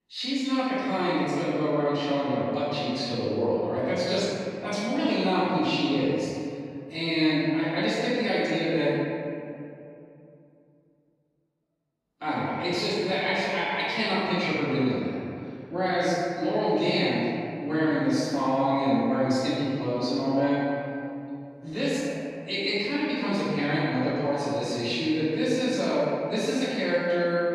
She's not the kind that's going to go around showing her butt cheeks to the world. All right, that's just that's really not who she is, and I, I just get the idea that I don't know. It's just that I just I, I cannot picture her doing that. Whereas Laurel Gand wearing this thong and wearing skimpy clothes and all that this it, it kind of becomes apparent in other parts of this issue that this is a this is a character